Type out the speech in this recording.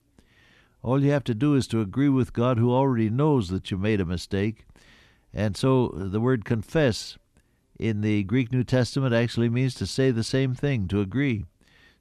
All you have to do is to agree with God who already knows that you made a mistake. And so the word confess in the Greek New Testament actually means to say the same thing, to agree.